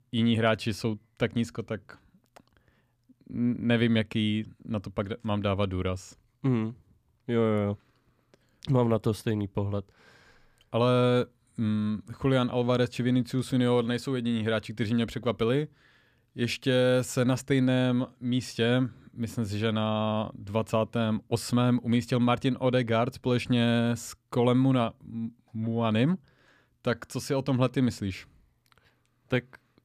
jiní hráči jsou tak nízko, tak nevím, jaký na to pak dá, mám dávat důraz. Hmm. Jo, jo, jo. Mám na to stejný pohled. Ale hmm, Julian Alvarez či Vinicius Unior nejsou jediní hráči, kteří mě překvapili. Ještě se na stejném místě Myslím si, že na 28. umístil Martin Odegaard společně s Kolem na Muanym. Tak co si o tomhle ty myslíš? Tak